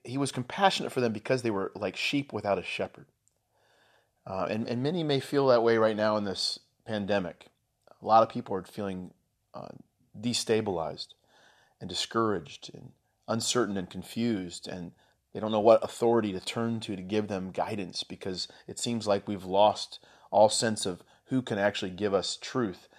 he was compassionate for them because they were like sheep without a shepherd. Uh, and, and many may feel that way right now in this pandemic. A lot of people are feeling uh, destabilized and discouraged and uncertain and confused. And they don't know what authority to turn to to give them guidance because it seems like we've lost all sense of who can actually give us truth